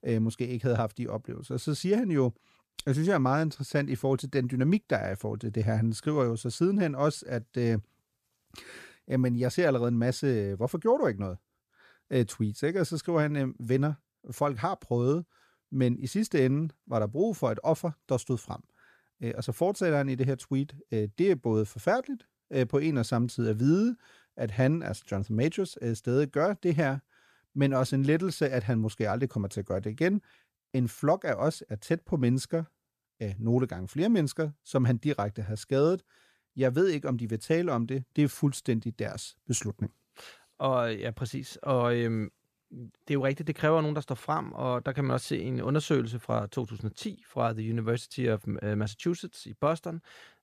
øh, måske ikke havde haft de oplevelser. Så siger han jo, jeg synes, jeg er meget interessant i forhold til den dynamik, der er i forhold til det her. Han skriver jo så sidenhen også, at øh, Jamen, jeg ser allerede en masse, hvorfor gjorde du ikke noget, tweets, ikke? Og så skriver han, venner, folk har prøvet, men i sidste ende var der brug for et offer, der stod frem. Og så fortsætter han i det her tweet, det er både forfærdeligt på en og samme tid at vide, at han, altså Jonathan Majors, stadig gør det her, men også en lettelse, at han måske aldrig kommer til at gøre det igen. En flok af os er tæt på mennesker, nogle gange flere mennesker, som han direkte har skadet. Jeg ved ikke, om de vil tale om det. Det er fuldstændig deres beslutning. Og ja, præcis. Og øhm, det er jo rigtigt, det kræver nogen, der står frem. Og der kan man også se en undersøgelse fra 2010 fra The University of Massachusetts i Boston.